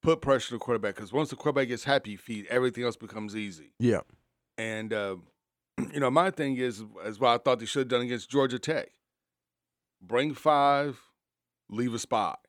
Put pressure on the quarterback because once the quarterback gets happy feet, everything else becomes easy. Yeah. And, uh you know, my thing is, as well, I thought they should have done against Georgia Tech bring five, leave a spot